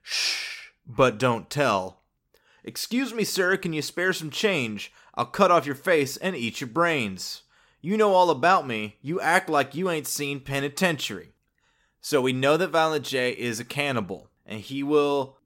shh, but don't tell." "excuse me, sir, can you spare some change? i'll cut off your face and eat your brains." "you know all about me. you act like you ain't seen penitentiary." so we know that Violent J is a cannibal and he will